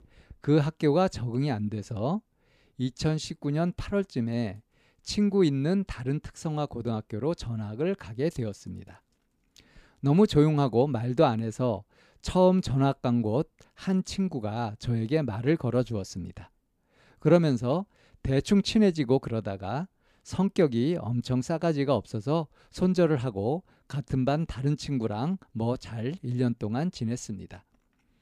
그 학교가 적응이 안 돼서 2019년 8월쯤에 친구 있는 다른 특성화 고등학교로 전학을 가게 되었습니다. 너무 조용하고 말도 안 해서 처음 전학 간곳한 친구가 저에게 말을 걸어 주었습니다. 그러면서 대충 친해지고 그러다가 성격이 엄청 싸가지가 없어서 손절을 하고 같은 반 다른 친구랑 뭐잘 1년 동안 지냈습니다.